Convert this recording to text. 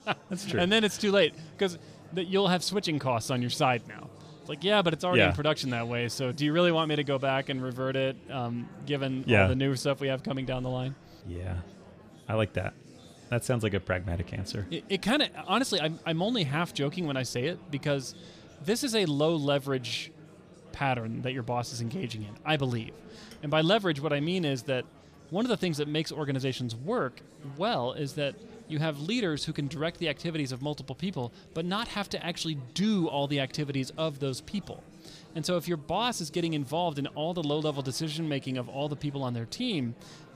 true. And then it's too late because that you'll have switching costs on your side now. It's like, yeah, but it's already yeah. in production that way. So, do you really want me to go back and revert it, um, given yeah. all the new stuff we have coming down the line? Yeah, I like that. That sounds like a pragmatic answer. It, it kind of, honestly, I'm I'm only half joking when I say it because this is a low leverage pattern that your boss is engaging in, I believe. And by leverage, what I mean is that. One of the things that makes organizations work well is that you have leaders who can direct the activities of multiple people, but not have to actually do all the activities of those people. And so, if your boss is getting involved in all the low-level decision making of all the people on their team,